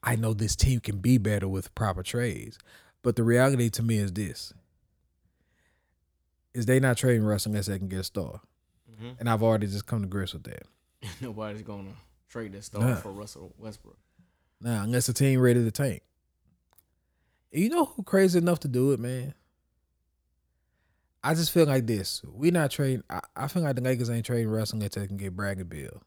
I know this team can be better with proper trades. But the reality to me is this: is they not trading Russ unless they can get a star? Mm-hmm. And I've already just come to grips with that. Nobody's gonna trade that star nah. for Russell Westbrook. Nah, unless the team ready to tank. You know who crazy enough to do it, man? I just feel like this. we not trading. I, I feel like the Lakers ain't trading wrestling until they can get Bragg Bill.